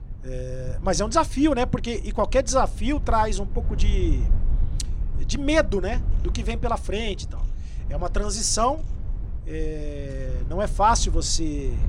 é, mas é um desafio, né? Porque e qualquer desafio traz um pouco de de medo, né? Do que vem pela frente, então. É uma transição, é, não é fácil você